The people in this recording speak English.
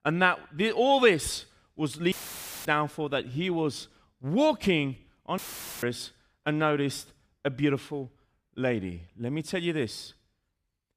And that all this was leading downfall that he was walking on terrace and noticed a beautiful lady. Let me tell you this